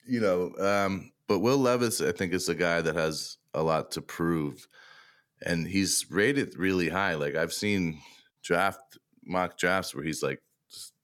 you know, um, but Will Levis, I think, is a guy that has a lot to prove. And he's rated really high. Like I've seen draft, mock drafts where he's like,